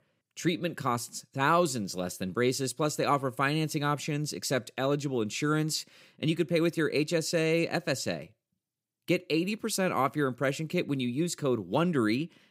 Treatment costs thousands less than braces, plus, they offer financing options, accept eligible insurance, and you could pay with your HSA, FSA. Get 80% off your impression kit when you use code WONDERY